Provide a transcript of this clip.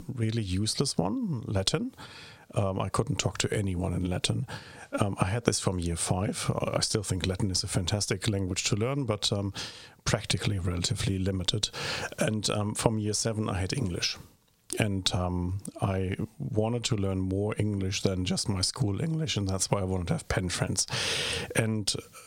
really useless one, Latin. Um, I couldn't talk to anyone in Latin. Um, I had this from year five. I still think Latin is a fantastic language to learn, but. Um, Practically, relatively limited. And um, from year seven, I had English. And um, I wanted to learn more English than just my school English. And that's why I wanted to have pen friends. And